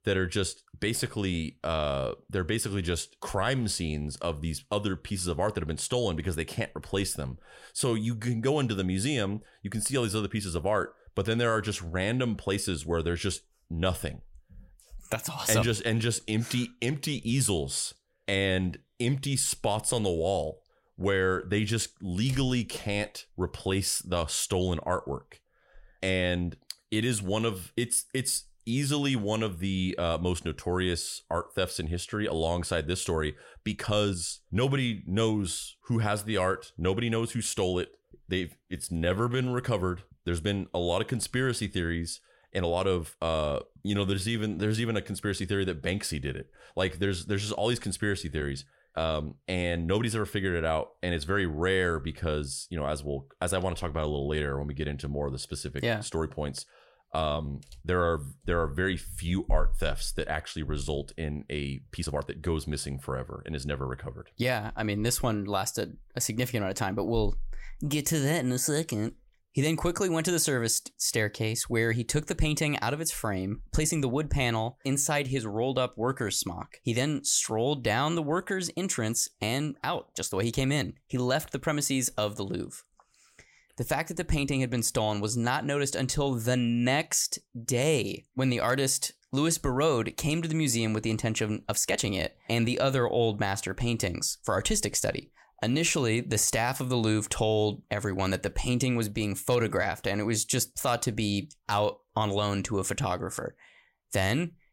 that are just basically uh, they're basically just crime scenes of these other pieces of art that have been stolen because they can't replace them so you can go into the museum you can see all these other pieces of art but then there are just random places where there's just nothing that's awesome and just and just empty empty easels and empty spots on the wall where they just legally can't replace the stolen artwork and it is one of it's it's Easily one of the uh, most notorious art thefts in history, alongside this story, because nobody knows who has the art. Nobody knows who stole it. They've—it's never been recovered. There's been a lot of conspiracy theories, and a lot of—you uh, know—there's even there's even a conspiracy theory that Banksy did it. Like there's there's just all these conspiracy theories, um, and nobody's ever figured it out. And it's very rare because you know, as we'll as I want to talk about a little later when we get into more of the specific yeah. story points. Um there are there are very few art thefts that actually result in a piece of art that goes missing forever and is never recovered. Yeah, I mean this one lasted a significant amount of time, but we'll get to that in a second. He then quickly went to the service st- staircase where he took the painting out of its frame, placing the wood panel inside his rolled-up workers' smock. He then strolled down the workers' entrance and out just the way he came in. He left the premises of the Louvre the fact that the painting had been stolen was not noticed until the next day when the artist louis barraud came to the museum with the intention of sketching it and the other old master paintings for artistic study initially the staff of the louvre told everyone that the painting was being photographed and it was just thought to be out on loan to a photographer then